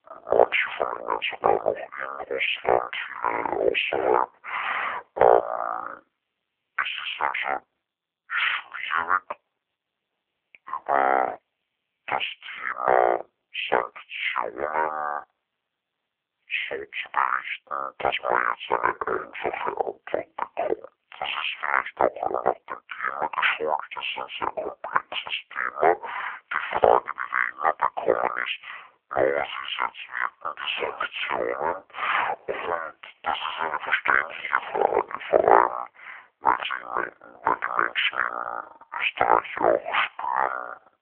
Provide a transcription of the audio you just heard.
Manche von ihnen sogar noch in Russland, viele außerhalb. Ähm, es ist also schwierig, über das Thema Sanktionen, so zu berichten, dass man jetzt eine einfache Antwort bekommt. Das ist vielleicht auch einfach dem Thema geschuldet. Das ist ein sehr komplexes Thema. Die Frage, die wir immer bekommen, ist: na no, was ist jetzt wirken die Sanktionen? Und das ist eine verständliche Frage, vor allem, weil sie, weil die Menschen in Österreich auch spüren,